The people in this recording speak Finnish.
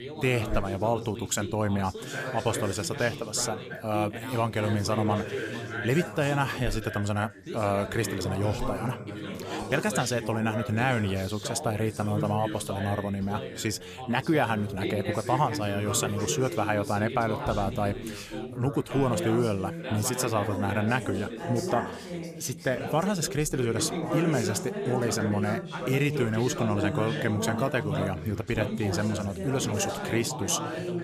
tehtävän ja valtuutuksen toimia apostolisessa tehtävässä ö, evankeliumin sanoman levittäjänä ja sitten tämmöisenä kristillisenä johtajana. Pelkästään se, että oli nähnyt näyn Jeesuksesta, tai riittänyt tämä apostolin arvonimeä. Siis näkyjähän nyt näkee kuka tahansa, ja jos sä niinku syöt vähän jotain epäilyttävää tai nukut huonosti yöllä, niin sitten sä saatat nähdä näkyjä. Mutta sitten varhaisessa kristillisyydessä ilmeisesti oli semmoinen erityinen uskonnollisen kokemuksen kategoria, jota pidettiin semmoisena, että ylösnousut Kristus